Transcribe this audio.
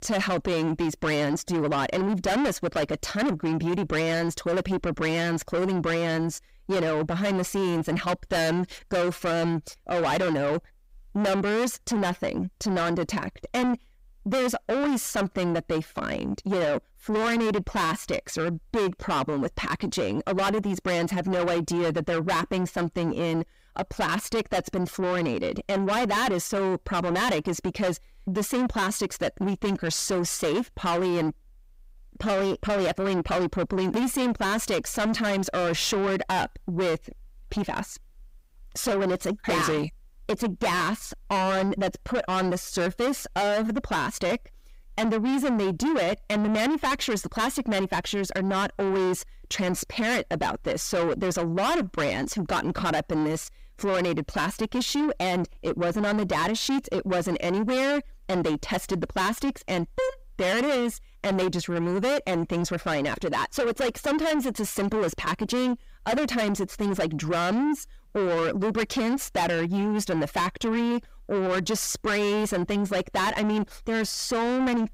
to helping these brands do a lot and we've done this with like a ton of green beauty brands toilet paper brands clothing brands you know behind the scenes and help them go from oh i don't know Numbers to nothing to non-detect, and there's always something that they find. You know, fluorinated plastics are a big problem with packaging. A lot of these brands have no idea that they're wrapping something in a plastic that's been fluorinated, and why that is so problematic is because the same plastics that we think are so safe, poly and poly, polyethylene, polypropylene, these same plastics sometimes are shored up with PFAS. So when it's like crazy. Gas- it's a gas on that's put on the surface of the plastic. And the reason they do it, and the manufacturers, the plastic manufacturers, are not always transparent about this. So there's a lot of brands who've gotten caught up in this fluorinated plastic issue, and it wasn't on the data sheets. It wasn't anywhere, and they tested the plastics and boom, there it is, and they just remove it, and things were fine after that. So it's like sometimes it's as simple as packaging. Other times it's things like drums or lubricants that are used in the factory or just sprays and things like that i mean there are so many